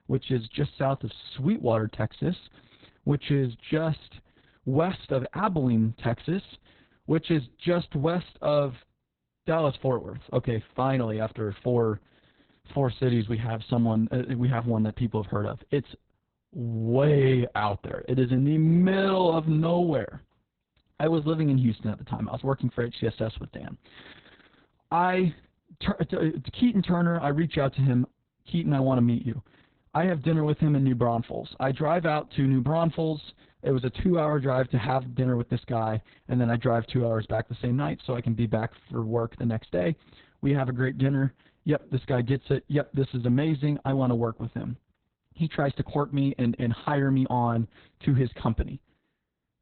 which is just south of Sweetwater, Texas, which is just west of Abilene, Texas which is just west of dallas-fort worth okay finally after four four cities we have someone we have one that people have heard of it's way out there it is in the middle of nowhere i was living in houston at the time i was working for hcss with dan i to, to, to keaton turner i reach out to him keaton i want to meet you I have dinner with him in New Braunfels. I drive out to New Braunfels. It was a two hour drive to have dinner with this guy. And then I drive two hours back the same night so I can be back for work the next day. We have a great dinner. Yep, this guy gets it. Yep, this is amazing. I want to work with him. He tries to court me and, and hire me on to his company